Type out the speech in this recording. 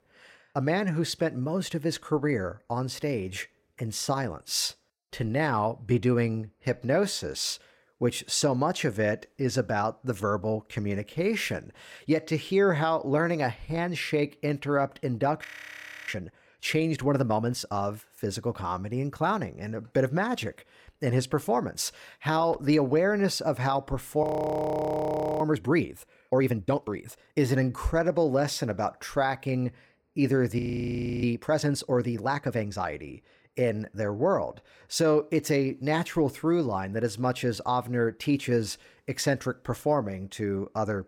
a man who spent most of his career on stage in silence to now be doing hypnosis which so much of it is about the verbal communication. Yet to hear how learning a handshake interrupt induction changed one of the moments of physical comedy and clowning and a bit of magic in his performance. How the awareness of how performers breathe or even don't breathe is an incredible lesson about tracking either the presence or the lack of anxiety. In their world. So it's a natural through line that, as much as Avner teaches eccentric performing to other